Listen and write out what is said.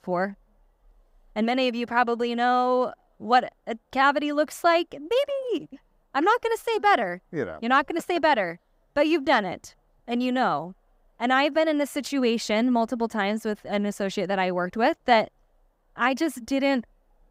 for. And many of you probably know what a cavity looks like. Maybe. I'm not gonna say better. You know. You're not gonna say better, but you've done it. And you know. And I've been in a situation multiple times with an associate that I worked with that I just didn't